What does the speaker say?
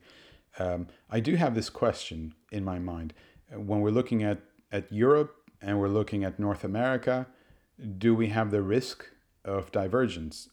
um, I do have this question in my mind. When we're looking at, at Europe and we're looking at North America, do we have the risk of divergence